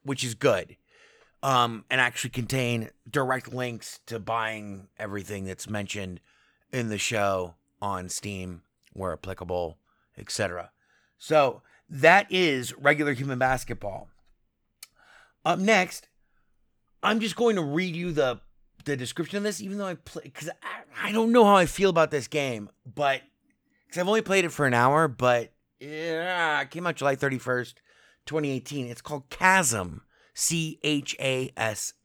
which is good um and actually contain direct links to buying everything that's mentioned in the show on steam where applicable etc so that is regular human basketball up next i'm just going to read you the the description of this, even though I play, because I, I don't know how I feel about this game, but because I've only played it for an hour, but yeah, it came out July thirty first, twenty eighteen. It's called Chasm, C H A S